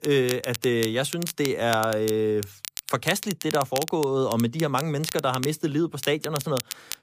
øh, at øh, jeg synes, det er. Øh, forkasteligt, det der er foregået, og med de her mange mennesker, der har mistet livet på stadion og sådan noget. H-